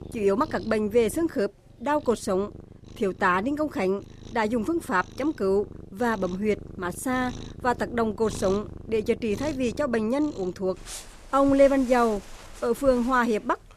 chủ yếu mắc các bệnh về xương khớp, đau cột sống. Thiếu tá Ninh Công Khánh đã dùng phương pháp chấm cứu và bấm huyệt, mát xa và tác động cột sống để chữa trị thay vì cho bệnh nhân uống thuốc. Ông Lê Văn Dầu ở phường Hòa Hiệp Bắc,